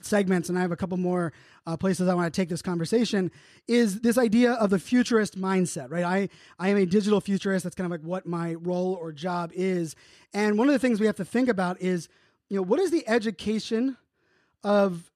segments and i have a couple more uh, places i want to take this conversation is this idea of the futurist mindset right i i am a digital futurist that's kind of like what my role or job is and one of the things we have to think about is you know what is the education of